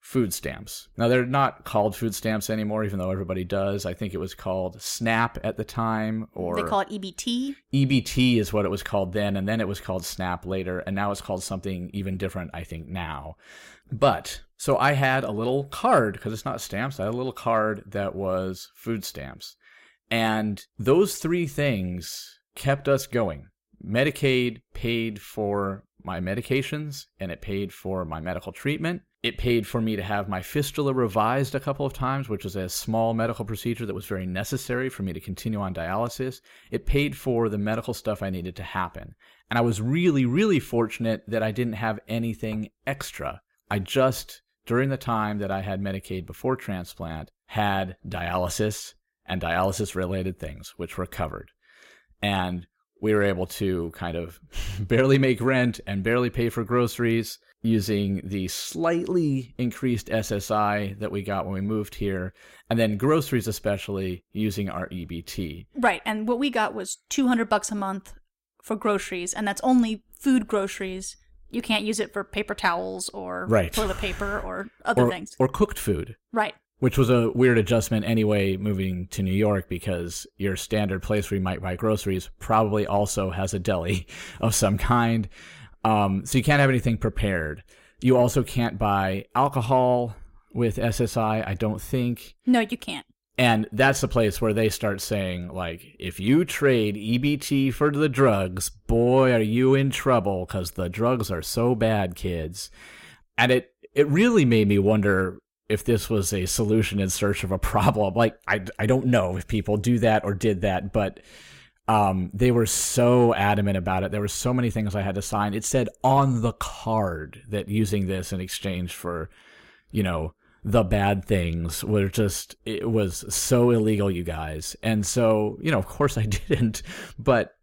food stamps. Now they're not called food stamps anymore, even though everybody does. I think it was called SNAP at the time or they call it EBT. EBT is what it was called then. And then it was called SNAP later. And now it's called something even different. I think now, but. So I had a little card cuz it's not stamps, I had a little card that was food stamps. And those three things kept us going. Medicaid paid for my medications and it paid for my medical treatment. It paid for me to have my fistula revised a couple of times, which was a small medical procedure that was very necessary for me to continue on dialysis. It paid for the medical stuff I needed to happen. And I was really really fortunate that I didn't have anything extra. I just during the time that i had medicaid before transplant had dialysis and dialysis related things which were covered and we were able to kind of barely make rent and barely pay for groceries using the slightly increased ssi that we got when we moved here and then groceries especially using our ebt right and what we got was 200 bucks a month for groceries and that's only food groceries you can't use it for paper towels or right. toilet paper or other or, things. Or cooked food. Right. Which was a weird adjustment anyway, moving to New York, because your standard place where you might buy groceries probably also has a deli of some kind. Um, so you can't have anything prepared. You also can't buy alcohol with SSI, I don't think. No, you can't. And that's the place where they start saying, like, if you trade EBT for the drugs, boy, are you in trouble because the drugs are so bad, kids. And it, it really made me wonder if this was a solution in search of a problem. Like, I, I don't know if people do that or did that, but um, they were so adamant about it. There were so many things I had to sign. It said on the card that using this in exchange for, you know, the bad things were just, it was so illegal, you guys. And so, you know, of course I didn't, but